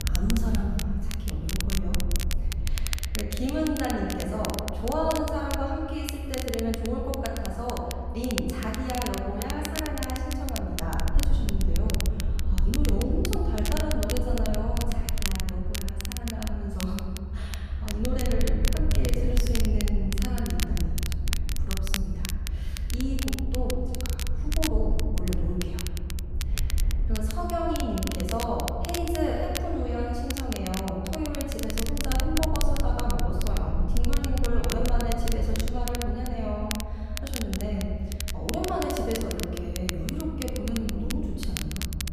안온 사람 아마 찾기 어려울걸요? 김은나님께서 좋아하는 사람과 함께 있을 때 들으면 좋을 것 같아서 린, 자기야, 여보야, 사랑아, 신청합니다. 해주셨는데요. 아, 이 노래 엄청 달달한 노래잖아요. 자기야, 여보야, 사랑아 하면서. 이 노래를 함께 들을 수 있는 사람이 있다니 정말 부럽습니다. 이 곡도 제가 후보로 올려놓을게요. 그리고 서경희님께서 헤이즈 해픈 우연 신청해요. 토요일 집에서 혼자 햄버거 사다가 먹었어요. 딩굴딩굴 오랜만에 집에서 주말을 보내네요. 하셨는데 오랜만에 집에서 이렇게 여유롭게 보내는 거 너무 좋지 않나요?